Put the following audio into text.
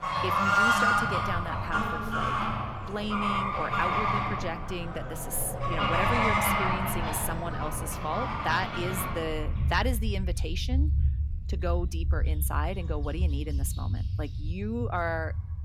if you do start to get down that path of like blaming or outwardly projecting that this is you know whatever you're experiencing is someone else's fault that is the that is the invitation to go deeper inside and go what do you need in this moment like you are